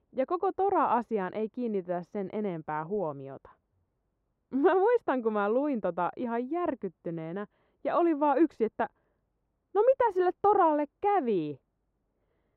ja koko tora asiaan ei kiinnitetä sen enempää huomiota. Mä muistan, kun mä luin tota ihan järkyttyneenä ja oli vain yksi, että. No mitä sille Toralle kävi?